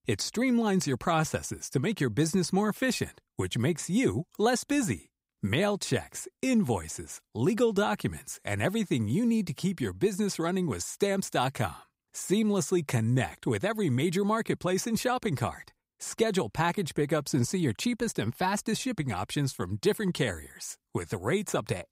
It streamlines your processes to make your business more efficient, which makes you less busy. Mail checks, invoices, legal documents, and everything you need to keep your business running with Stamps.com. Seamlessly connect with every major marketplace and shopping cart. Schedule package pickups and see your cheapest and fastest shipping options from different carriers. With rates up to